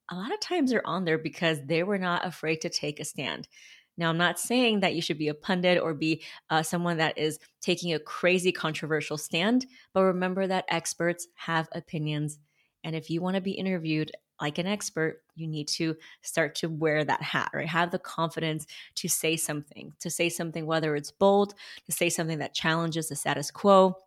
a lot of times they're on there because they were not afraid to take a stand. Now, I'm not saying that you should be a pundit or be uh, someone that is taking a crazy controversial stand, but remember that experts have opinions. And if you wanna be interviewed like an expert, you need to start to wear that hat, right? Have the confidence to say something, to say something, whether it's bold, to say something that challenges the status quo.